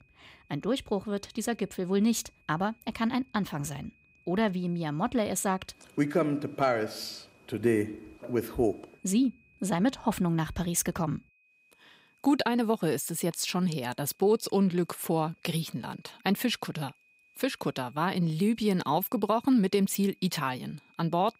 Ein Durchbruch wird dieser Gipfel wohl nicht, aber er kann ein Anfang sein. Oder wie Mia Motley es sagt. We come to Paris today with hope. Sie. Sei mit Hoffnung nach Paris gekommen. Gut eine Woche ist es jetzt schon her, das Bootsunglück vor Griechenland. Ein Fischkutter. Fischkutter war in Libyen aufgebrochen mit dem Ziel Italien. An Bord